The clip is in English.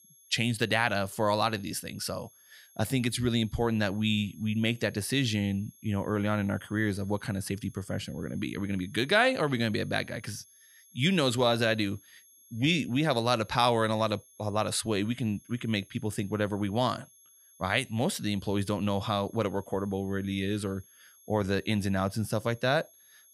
change the data for a lot of these things. So I think it's really important that we we make that decision, you know, early on in our careers of what kind of safety profession we're gonna be. Are we gonna be a good guy or are we gonna be a bad guy? Because you know as well as I do. We we have a lot of power and a lot of a lot of sway. We can we can make people think whatever we want. Right most of the employees don't know how what a recordable really is or or the ins and outs and stuff like that.